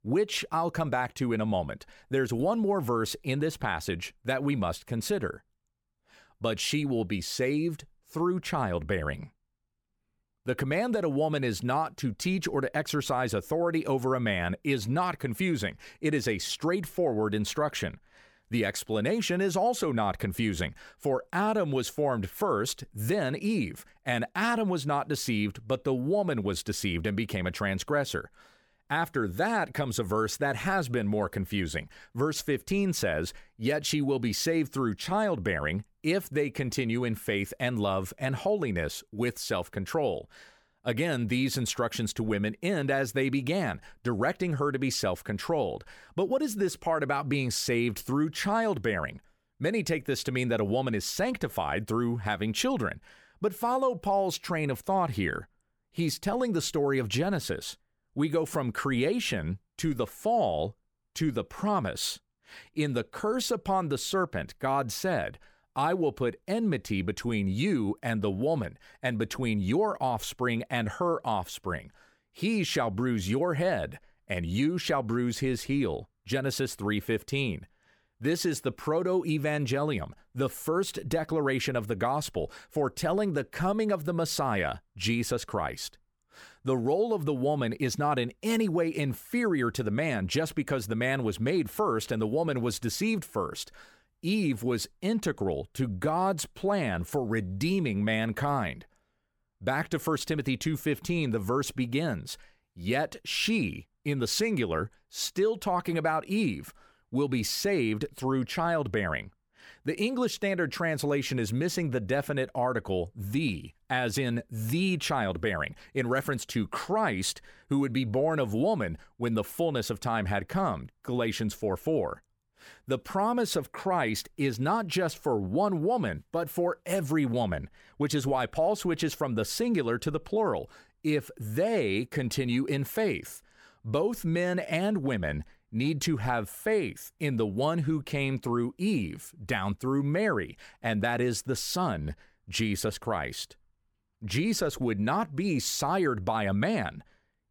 Which I'll come back to in a moment. There's one more verse in this passage that we must consider. But she will be saved through childbearing. The command that a woman is not to teach or to exercise authority over a man is not confusing. It is a straightforward instruction. The explanation is also not confusing, for Adam was formed first, then Eve, and Adam was not deceived, but the woman was deceived and became a transgressor. After that comes a verse that has been more confusing. Verse 15 says, "Yet she will be saved through childbearing if they continue in faith and love and holiness with self-control." Again, these instructions to women end as they began, directing her to be self-controlled. But what is this part about being saved through childbearing? Many take this to mean that a woman is sanctified through having children. But follow Paul's train of thought here. He's telling the story of Genesis we go from creation to the fall to the promise. In the curse upon the serpent, God said, I will put enmity between you and the woman, and between your offspring and her offspring. He shall bruise your head, and you shall bruise his heel. Genesis three fifteen. This is the proto evangelium, the first declaration of the gospel, foretelling the coming of the Messiah, Jesus Christ. The role of the woman is not in any way inferior to the man just because the man was made first and the woman was deceived first. Eve was integral to God's plan for redeeming mankind. Back to 1 Timothy 2:15, the verse begins, "Yet she, in the singular, still talking about Eve, will be saved through childbearing." The English standard translation is missing the definite article "the" as in "the childbearing" in reference to Christ who would be born of woman when the fullness of time had come, Galatians 4:4. The promise of Christ is not just for one woman, but for every woman, which is why Paul switches from the singular to the plural, if they continue in faith, both men and women. Need to have faith in the one who came through Eve down through Mary, and that is the Son, Jesus Christ. Jesus would not be sired by a man.